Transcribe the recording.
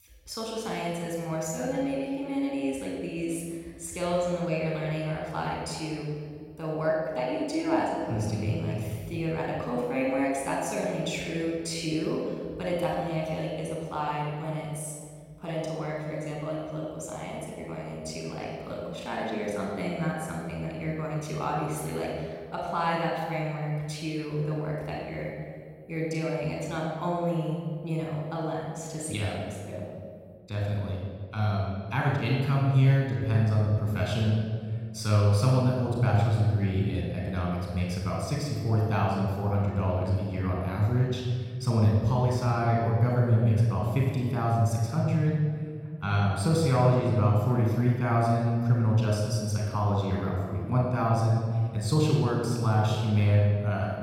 Social sciences more so than maybe humanities. Like these skills and the way you're learning are applied to the work that you do, as opposed mm-hmm. to being like theoretical frameworks. That's certainly true too. But it definitely, I feel like, is applied when it's put into work. For example, like political science. If you're going into like political strategy or something, that's something that you're going to obviously like apply that framework to the work that you're you're doing. It's not only you know a lens to see yeah. things through. Definitely. Um, average income here depends on the profession. So, someone that holds a bachelor's degree in economics makes about sixty-four thousand four hundred dollars a year on average. Someone in poli sci or government makes about fifty thousand six hundred. Um, sociology is about forty-three thousand. Criminal justice and psychology around forty-one thousand. And social work slash human, uh,